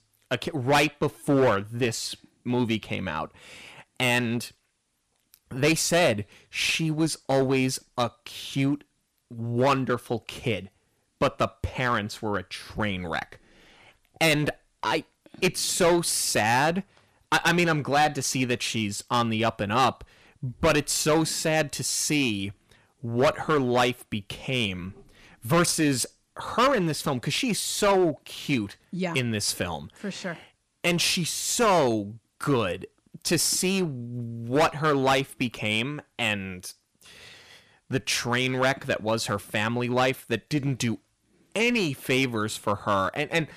a kid, right before this movie came out. And they said she was always a cute wonderful kid but the parents were a train wreck and i it's so sad I, I mean i'm glad to see that she's on the up and up but it's so sad to see what her life became versus her in this film because she's so cute yeah in this film for sure and she's so good to see what her life became and the train wreck that was her family life that didn't do any favors for her and and